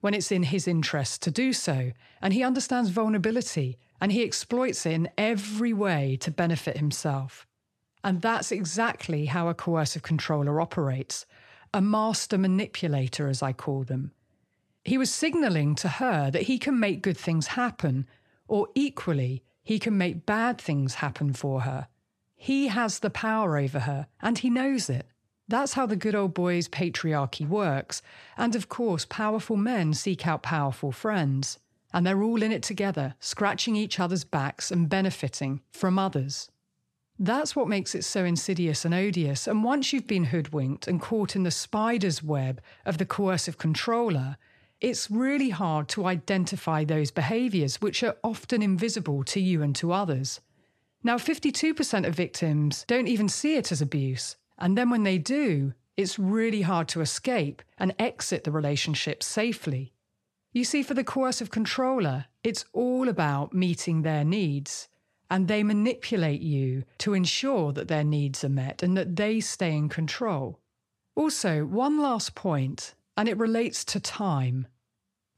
when it's in his interest to do so, and he understands vulnerability and he exploits it in every way to benefit himself. And that's exactly how a coercive controller operates, a master manipulator, as I call them. He was signaling to her that he can make good things happen, or equally, he can make bad things happen for her. He has the power over her, and he knows it. That's how the good old boy's patriarchy works. And of course, powerful men seek out powerful friends. And they're all in it together, scratching each other's backs and benefiting from others. That's what makes it so insidious and odious. And once you've been hoodwinked and caught in the spider's web of the coercive controller, it's really hard to identify those behaviours which are often invisible to you and to others. Now, 52% of victims don't even see it as abuse. And then when they do, it's really hard to escape and exit the relationship safely. You see, for the coercive controller, it's all about meeting their needs. And they manipulate you to ensure that their needs are met and that they stay in control. Also, one last point, and it relates to time.